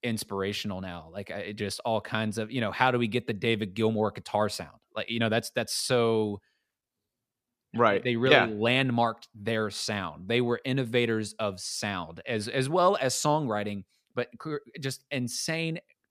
inspirational now. Like I, just all kinds of you know, how do we get the David Gilmour guitar sound? Like you know, that's that's so right. They really yeah. landmarked their sound. They were innovators of sound as as well as songwriting, but cr- just insane